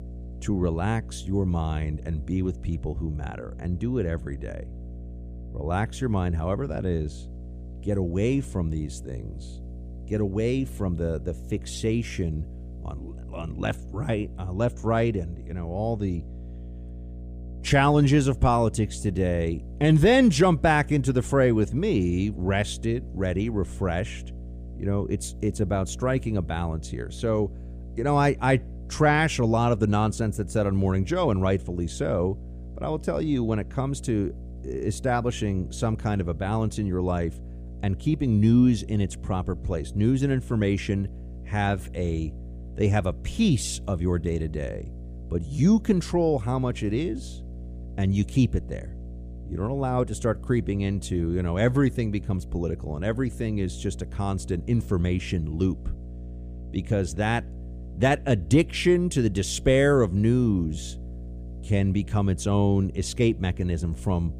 to relax your mind and be with people who matter, and do it every day. Relax your mind, however that is. Get away from these things. Get away from the the fixation on on left right, uh, left right, and you know all the challenges of politics today. And then jump back into the fray with me, rested, ready, refreshed. You know, it's it's about striking a balance here. So, you know, I I. Trash a lot of the nonsense that's said on Morning Joe, and rightfully so. But I will tell you, when it comes to establishing some kind of a balance in your life and keeping news in its proper place, news and information have a—they have a piece of your day to day. But you control how much it is, and you keep it there. You don't allow it to start creeping into you know everything becomes political, and everything is just a constant information loop because that. That addiction to the despair of news can become its own escape mechanism from